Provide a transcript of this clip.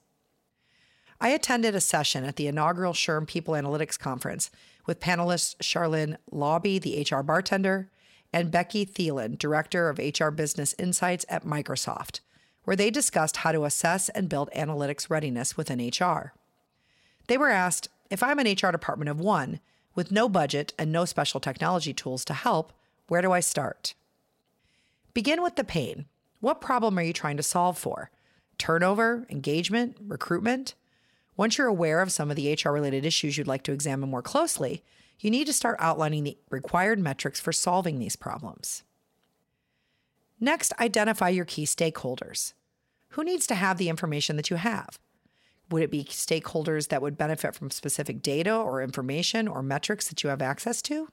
I attended a session at the inaugural SHRM People Analytics Conference with panelists Charlene Lobby, the HR bartender, and Becky Thielen, director of HR Business Insights at Microsoft, where they discussed how to assess and build analytics readiness within HR. They were asked If I'm an HR department of one, with no budget and no special technology tools to help, where do I start? Begin with the pain. What problem are you trying to solve for? Turnover, engagement, recruitment? Once you're aware of some of the HR-related issues you'd like to examine more closely, you need to start outlining the required metrics for solving these problems. Next, identify your key stakeholders. Who needs to have the information that you have? Would it be stakeholders that would benefit from specific data or information or metrics that you have access to?